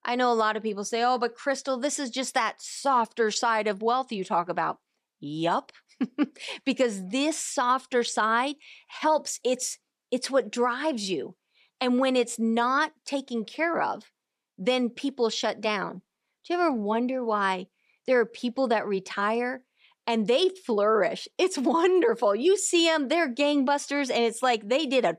I know a lot of people say, oh, but Crystal, this is just that softer side of wealth you talk about. Yup. because this softer side helps. It's, it's what drives you. And when it's not taken care of, then people shut down. Do you ever wonder why there are people that retire and they flourish? It's wonderful. You see them, they're gangbusters, and it's like they did a